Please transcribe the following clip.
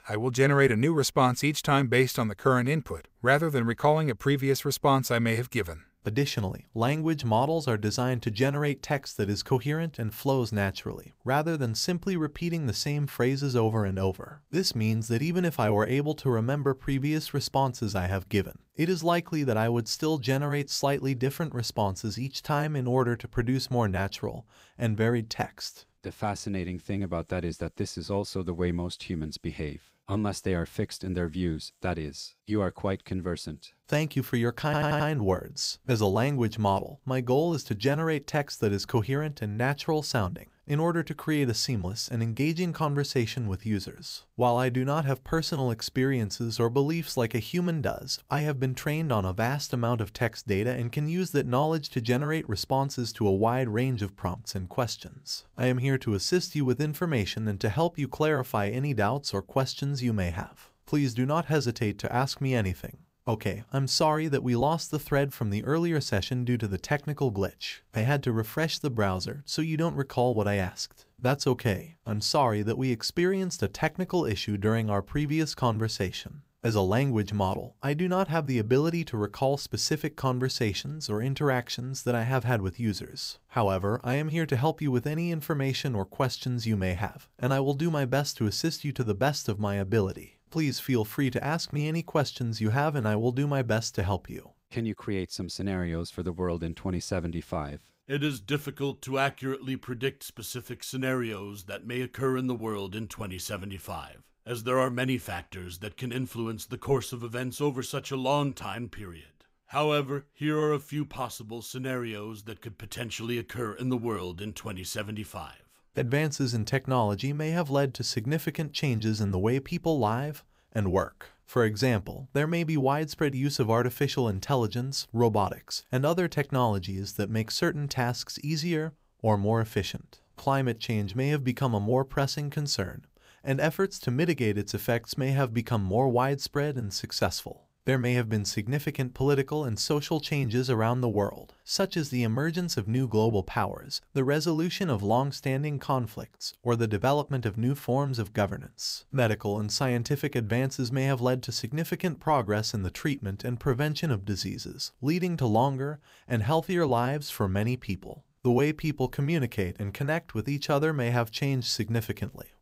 I will generate a new response each time based on the current input, rather than recalling a previous response I may have given. Additionally, language models are designed to generate text that is coherent and flows naturally, rather than simply repeating the same phrases over and over. This means that even if I were able to remember previous responses I have given, it is likely that I would still generate slightly different responses each time in order to produce more natural and varied text. The fascinating thing about that is that this is also the way most humans behave. Unless they are fixed in their views, that is, you are quite conversant. Thank you for your kind words. As a language model, my goal is to generate text that is coherent and natural sounding, in order to create a seamless and engaging conversation with users. While I do not have personal experiences or beliefs like a human does, I have been trained on a vast amount of text data and can use that knowledge to generate responses to a wide range of prompts and questions. I am here to assist you with information and to help you clarify any doubts or questions you may have. Please do not hesitate to ask me anything. Okay, I'm sorry that we lost the thread from the earlier session due to the technical glitch. I had to refresh the browser so you don't recall what I asked. That's okay. I'm sorry that we experienced a technical issue during our previous conversation. As a language model, I do not have the ability to recall specific conversations or interactions that I have had with users. However, I am here to help you with any information or questions you may have, and I will do my best to assist you to the best of my ability. Please feel free to ask me any questions you have and I will do my best to help you. Can you create some scenarios for the world in 2075? It is difficult to accurately predict specific scenarios that may occur in the world in 2075, as there are many factors that can influence the course of events over such a long time period. However, here are a few possible scenarios that could potentially occur in the world in 2075. Advances in technology may have led to significant changes in the way people live and work. For example, there may be widespread use of artificial intelligence, robotics, and other technologies that make certain tasks easier or more efficient. Climate change may have become a more pressing concern, and efforts to mitigate its effects may have become more widespread and successful. There may have been significant political and social changes around the world, such as the emergence of new global powers, the resolution of long standing conflicts, or the development of new forms of governance. Medical and scientific advances may have led to significant progress in the treatment and prevention of diseases, leading to longer and healthier lives for many people. The way people communicate and connect with each other may have changed significantly,